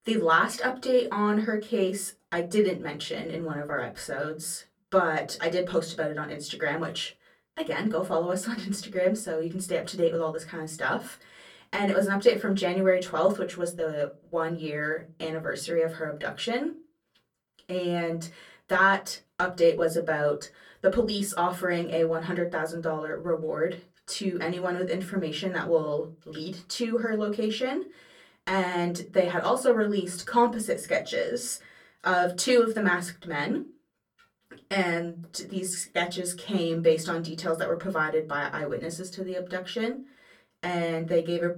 the last update on her case i didn't mention in one of our episodes but i did post about it on instagram which again go follow us on instagram so you can stay up to date with all this kind of stuff and it was an update from january 12th which was the one year anniversary of her abduction and that update was about the police offering a $100,000 reward to anyone with information that will lead to her location and they had also released composite sketches of two of the masked men and these sketches came based on details that were provided by eyewitnesses to the abduction and they gave a